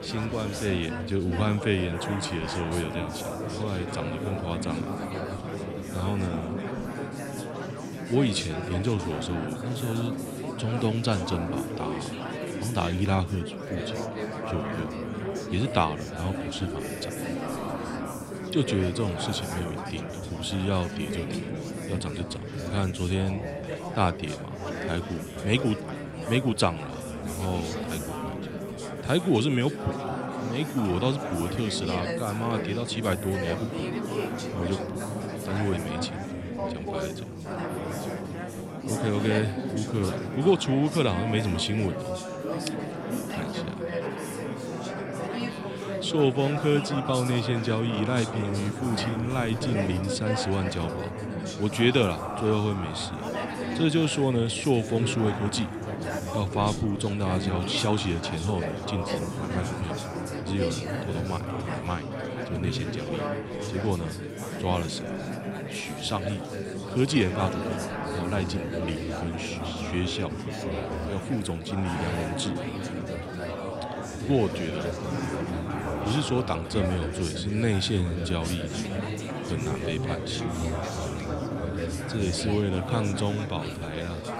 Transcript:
新冠肺炎就武汉肺炎初期的时候，我也有这样想法。后来长得更夸张啊。然后呢，我以前研究所的时候，我那时候是中东战争吧，打好像打伊拉克附近左右。也是打了，然后股市反而涨了，就觉得这种事情没有一定，就股市要跌就跌，要涨就涨。你看昨天大跌嘛，台股、美股、美股涨了、啊，然后台股我看一下，台股我是没有补啊，美股我倒是补了特斯拉，干妈跌到七百多，你还不补，后我就补了，但是我也没钱的了啦，讲白了这样。OK OK，乌克兰，不过除乌克兰好像没什么新闻哦，看一下。硕峰科技报内线交易，赖品瑜父亲赖进林三十万交保。我觉得啦，最后会没事啊。这就是说呢，硕峰数位科技要发布重大消消息的前后呢，禁止买卖股票嘛。可是有人偷偷买买卖，就内线交易。结果呢，抓了谁？许尚义，科技研发主管；还有赖进林跟许薛孝宇，还有副总经理梁文志哦。不过我觉得啦。不是说党政没有罪，是内线交易呢，很难被判刑，很难。这也是为了抗中保台啦